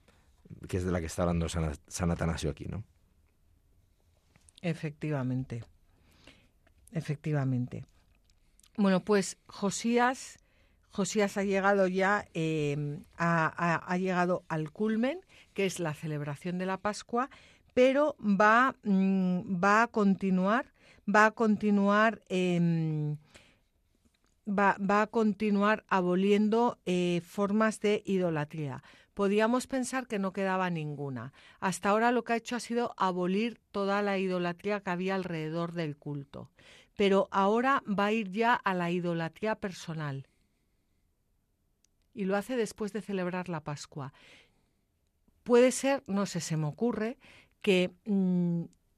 que es de la que está hablando San, San Atanasio aquí, ¿no? Efectivamente, efectivamente. Bueno, pues Josías, Josías ha llegado ya, ha eh, a, a llegado al culmen, que es la celebración de la Pascua, pero va, mm, va a continuar, va a continuar. Eh, Va, va a continuar aboliendo eh, formas de idolatría. Podíamos pensar que no quedaba ninguna. Hasta ahora lo que ha hecho ha sido abolir toda la idolatría que había alrededor del culto. Pero ahora va a ir ya a la idolatría personal. Y lo hace después de celebrar la Pascua. Puede ser, no sé, se me ocurre, que mmm,